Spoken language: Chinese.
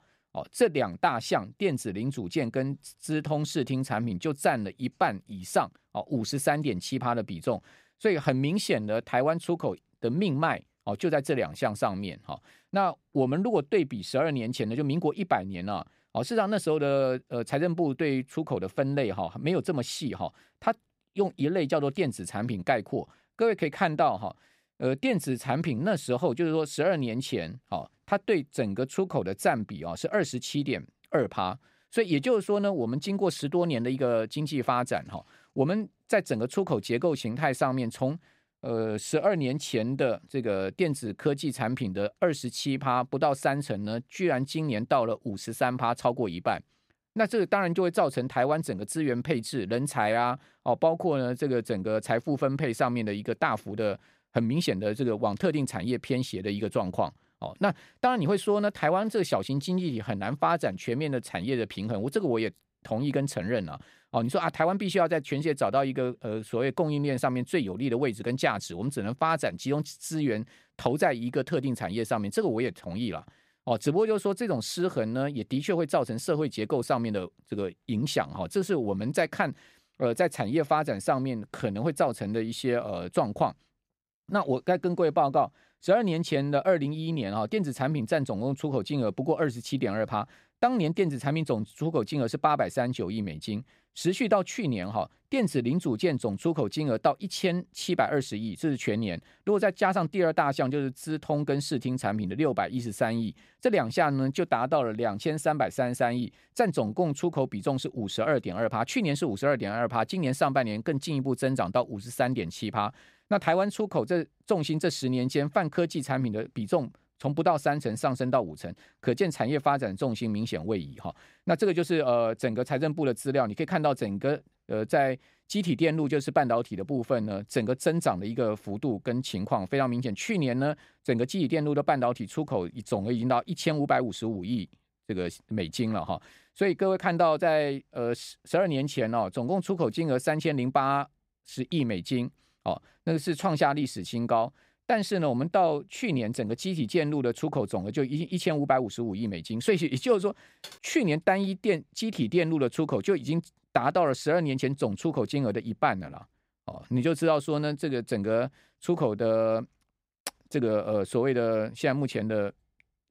，哦，这两大项电子零组件跟资通视听产品就占了一半以上，哦，五十三点七趴的比重。所以很明显的，台湾出口的命脉。哦，就在这两项上面哈。那我们如果对比十二年前呢，就民国一百年呢，哦，事实上那时候的呃财政部对于出口的分类哈没有这么细哈，它用一类叫做电子产品概括。各位可以看到哈，呃，电子产品那时候就是说十二年前，好，它对整个出口的占比啊是二十七点二趴。所以也就是说呢，我们经过十多年的一个经济发展哈，我们在整个出口结构形态上面从。呃，十二年前的这个电子科技产品的二十七趴不到三成呢，居然今年到了五十三趴，超过一半。那这个当然就会造成台湾整个资源配置、人才啊，哦，包括呢这个整个财富分配上面的一个大幅的、很明显的这个往特定产业偏斜的一个状况。哦，那当然你会说呢，台湾这个小型经济体很难发展全面的产业的平衡。我这个我也。同意跟承认了、啊、哦，你说啊，台湾必须要在全世界找到一个呃所谓供应链上面最有利的位置跟价值，我们只能发展集中资源投在一个特定产业上面，这个我也同意了哦。只不过就是说，这种失衡呢，也的确会造成社会结构上面的这个影响哈、哦。这是我们在看呃在产业发展上面可能会造成的一些呃状况。那我再跟各位报告，十二年前的二零一一年啊、哦，电子产品占总共出口金额不过二十七点二趴。当年电子产品总出口金额是八百三十九亿美金，持续到去年哈，电子零组件总出口金额到一千七百二十亿，这是全年。如果再加上第二大项就是资通跟视听产品的六百一十三亿，这两下呢就达到了两千三百三十三亿，占总共出口比重是五十二点二趴。去年是五十二点二趴，今年上半年更进一步增长到五十三点七趴。那台湾出口这重心这十年间泛科技产品的比重。从不到三成上升到五成，可见产业发展重心明显位移哈、哦。那这个就是呃整个财政部的资料，你可以看到整个呃在机体电路，就是半导体的部分呢，整个增长的一个幅度跟情况非常明显。去年呢，整个机体电路的半导体出口总额已经到一千五百五十五亿这个美金了哈、哦。所以各位看到在呃十二年前哦，总共出口金额三千零八十亿美金哦，那个是创下历史新高。但是呢，我们到去年整个机体电路的出口总额就一一千五百五十五亿美金，所以也就是说，去年单一电机体电路的出口就已经达到了十二年前总出口金额的一半了啦。哦，你就知道说呢，这个整个出口的这个呃所谓的现在目前的